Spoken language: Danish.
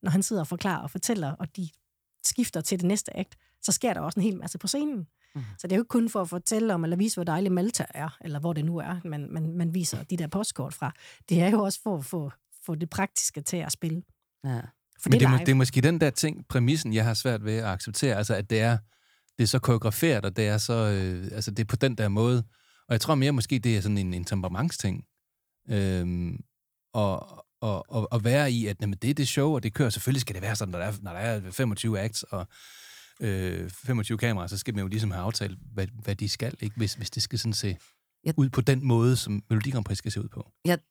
når han sidder og forklarer og fortæller, og de skifter til det næste akt så sker der også en hel masse på scenen. Mm-hmm. Så det er jo ikke kun for at fortælle om, eller vise, hvor dejligt Malta er, eller hvor det nu er, men, man, man viser de der postkort fra. Det er jo også for at få det praktiske til at spille. Ja. For men det er, må, det er måske den der ting, præmissen, jeg har svært ved at acceptere, altså at det er, det er så koreograferet, og det er så øh, altså det er på den der måde, og jeg tror mere måske, det er sådan en, en temperamentsting, at øhm, og, og, og, og være i, at jamen, det er det show, og det kører. Selvfølgelig skal det være sådan, at når, når der er 25 acts og øh, 25 kameraer, så skal man jo ligesom have aftalt, hvad, hvad de skal, ikke? Hvis, hvis det skal sådan se jeg, ud på den måde, som melodikeren skal se ud på. Jeg,